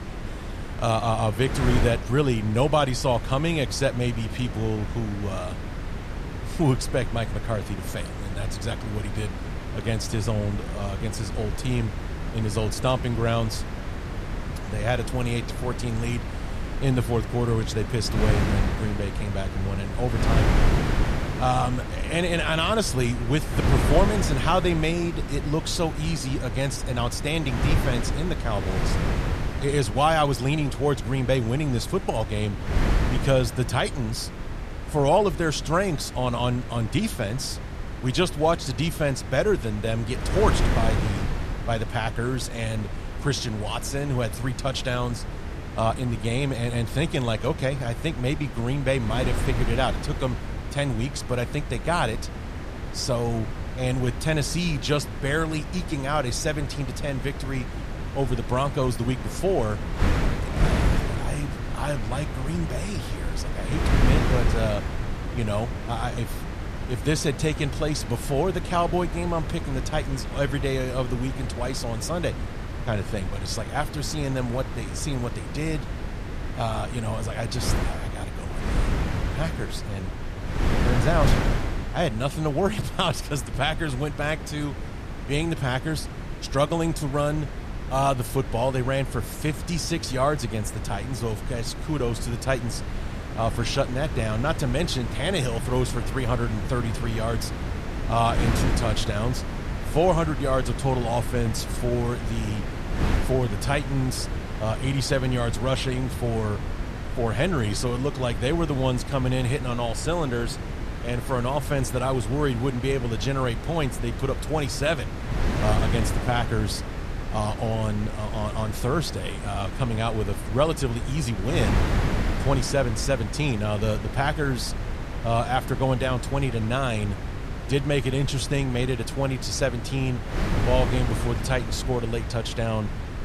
uh, a, a victory that really nobody saw coming, except maybe people who uh, who expect Mike McCarthy to fail, and that's exactly what he did against his own uh, against his old team in his old stomping grounds. They had a twenty eight to fourteen lead in the fourth quarter which they pissed away and then Green Bay came back and won in overtime. Um and and, and honestly with the performance and how they made it look so easy against an outstanding defense in the Cowboys is why I was leaning towards Green Bay winning this football game because the Titans for all of their strengths on on on defense we just watched the defense better than them get torched by the by the Packers and Christian Watson who had three touchdowns uh, in the game and, and thinking like okay i think maybe green bay might have figured it out it took them 10 weeks but i think they got it so and with tennessee just barely eking out a 17 to 10 victory over the broncos the week before it's like uh, i i like green bay here it's like i hate to admit it but uh, you know I, if if this had taken place before the cowboy game i'm picking the titans every day of the week and twice on sunday kind of thing. But it's like after seeing them what they seeing what they did, uh, you know, I was like, I just I gotta go with the Packers. And turns out I had nothing to worry about because the Packers went back to being the Packers, struggling to run uh the football. They ran for fifty six yards against the Titans. So course, kudos to the Titans uh, for shutting that down. Not to mention Tannehill throws for three hundred and thirty three yards uh and two touchdowns. 400 yards of total offense for the for the Titans, uh, 87 yards rushing for for Henry. So it looked like they were the ones coming in hitting on all cylinders and for an offense that I was worried wouldn't be able to generate points, they put up 27 uh, against the Packers uh, on uh, on Thursday uh, coming out with a relatively easy win, 27-17. Now the the Packers uh, after going down 20 to 9 did make it interesting. Made it a twenty to seventeen ball game before the Titans scored a late touchdown